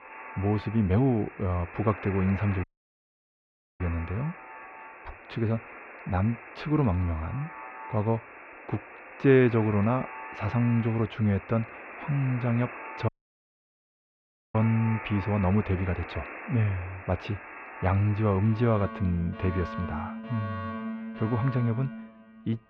모습이 매우 부각되고 인상적이었는데요. 북측에서 남측으로 망명한 과거 국제적으로나 사상적으로 중요했던 황장엽 전 비서와 너무 대비가 됐죠. 네. 마치 양지와 음지와 같은 대비였습니다. 음. 결국 황장엽은